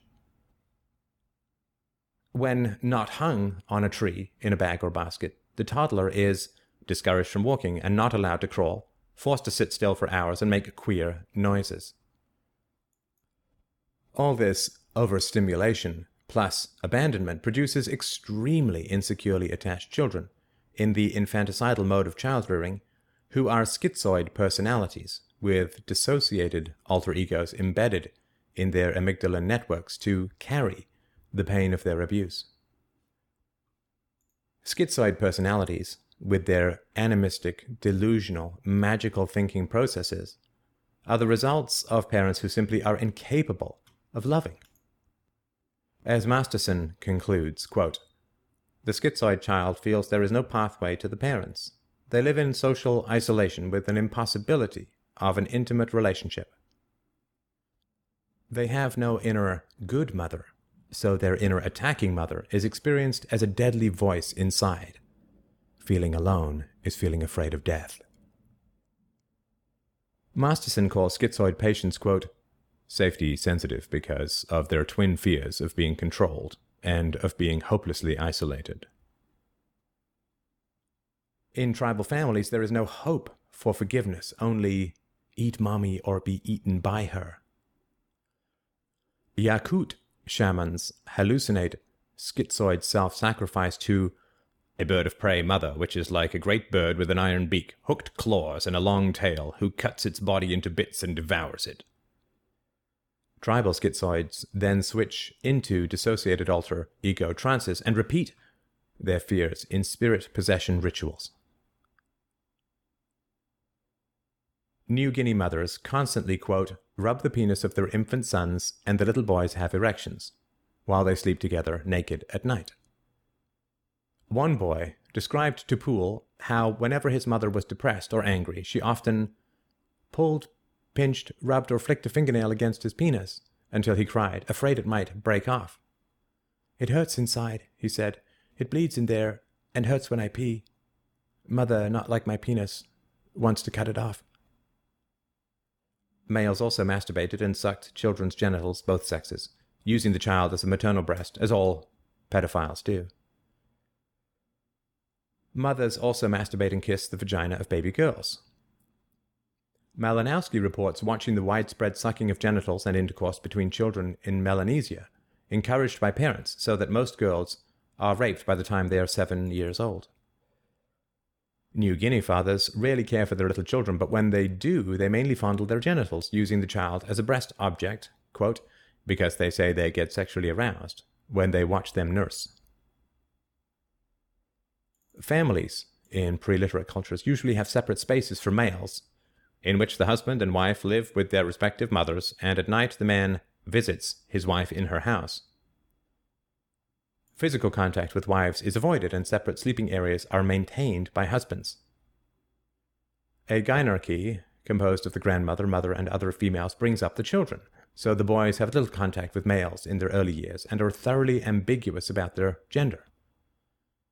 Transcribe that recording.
When not hung on a tree in a bag or basket, the toddler is discouraged from walking and not allowed to crawl, forced to sit still for hours and make queer noises. All this overstimulation plus abandonment produces extremely insecurely attached children. In the infanticidal mode of child rearing, who are schizoid personalities with dissociated alter egos embedded in their amygdala networks to carry the pain of their abuse? Schizoid personalities, with their animistic, delusional, magical thinking processes, are the results of parents who simply are incapable of loving. As Masterson concludes quote, The schizoid child feels there is no pathway to the parents. They live in social isolation with an impossibility of an intimate relationship. They have no inner good mother, so their inner attacking mother is experienced as a deadly voice inside. Feeling alone is feeling afraid of death. Masterson calls schizoid patients, quote, safety sensitive because of their twin fears of being controlled and of being hopelessly isolated. In tribal families, there is no hope for forgiveness, only eat mommy or be eaten by her. Yakut shamans hallucinate schizoid self sacrifice to a bird of prey mother, which is like a great bird with an iron beak, hooked claws, and a long tail, who cuts its body into bits and devours it. Tribal schizoids then switch into dissociated alter ego trances and repeat their fears in spirit possession rituals. New Guinea mothers constantly quote, rub the penis of their infant sons and the little boys have erections, while they sleep together naked at night. One boy described to Poole how whenever his mother was depressed or angry, she often pulled, pinched, rubbed, or flicked a fingernail against his penis until he cried, afraid it might break off. It hurts inside, he said. It bleeds in there and hurts when I pee. Mother, not like my penis, wants to cut it off. Males also masturbated and sucked children's genitals, both sexes, using the child as a maternal breast, as all pedophiles do. Mothers also masturbate and kiss the vagina of baby girls. Malinowski reports watching the widespread sucking of genitals and intercourse between children in Melanesia, encouraged by parents so that most girls are raped by the time they are seven years old. New Guinea fathers rarely care for their little children, but when they do, they mainly fondle their genitals, using the child as a breast object, quote, because they say they get sexually aroused, when they watch them nurse. Families in preliterate cultures usually have separate spaces for males, in which the husband and wife live with their respective mothers, and at night the man visits his wife in her house. Physical contact with wives is avoided, and separate sleeping areas are maintained by husbands. A gynarchy, composed of the grandmother, mother, and other females, brings up the children, so the boys have little contact with males in their early years and are thoroughly ambiguous about their gender.